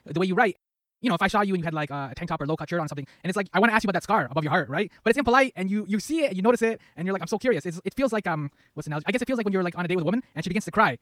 the way you write you know, if I saw you and you had like uh, a tank top or low cut shirt on or something, and it's like I want to ask you about that scar above your heart, right? But it's impolite, and you you see it and you notice it, and you're like, I'm so curious. It's it feels like um, what's the analogy? I guess it feels like when you're like on a date with a woman and she begins to cry,